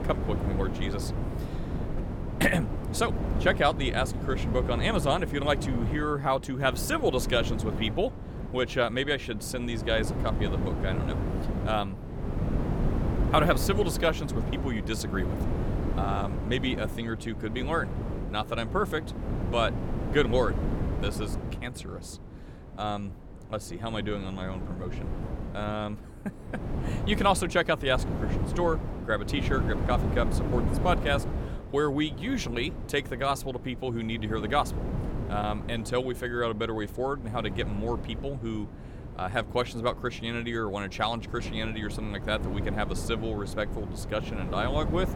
come quickly, Lord Jesus. so, check out the Ask a Christian book on Amazon if you'd like to hear how to have civil discussions with people, which uh, maybe I should send these guys a copy of the book. I don't know. Um, how to have civil discussions with people you disagree with. Um, maybe a thing or two could be learned. Not that I'm perfect, but good Lord, this is cancerous. Um, let's see, how am I doing on my own promotion? Um, You can also check out the Ask a Christian store, grab a t shirt, grab a coffee cup, support this podcast, where we usually take the gospel to people who need to hear the gospel um, until we figure out a better way forward and how to get more people who uh, have questions about Christianity or want to challenge Christianity or something like that that we can have a civil, respectful discussion and dialogue with.